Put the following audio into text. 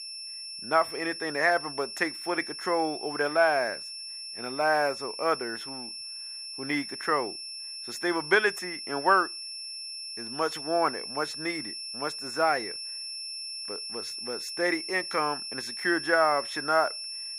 not for anything to happen, but take fully control over their lives and the lives of others who who need control. So stability and work. Is much wanted, much needed, much desired. But, but, but steady income and a secure job should not